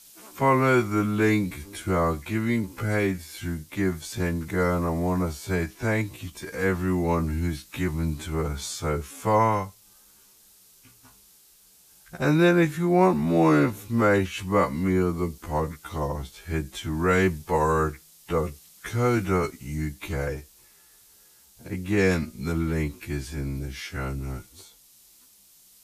follow the link to our giving page through Give Send Go. And I want to say thank you to everyone who's given to us so far. And then if you want more information about me or the podcast, head to UK. Again, the link is in the show notes.